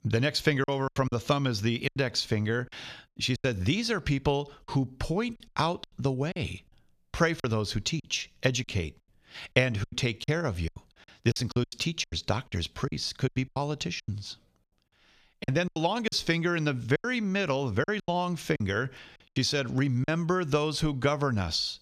The next finger over from the thumb is the index finger. She said, These are people who point out the way. Pray for those who teach, educate, and who take care of you. This includes teachers, doctors, priests, could be politicians. And then the longest finger in the very middle, very long finger, she said, Remember those who govern us.